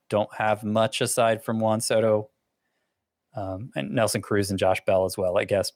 don't have much aside from juan soto um, and nelson cruz and josh bell as well i guess